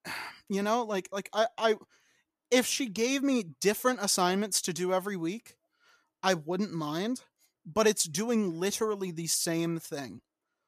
you know like like i i if she gave me different assignments to do every week I wouldn't mind but it's doing literally the same thing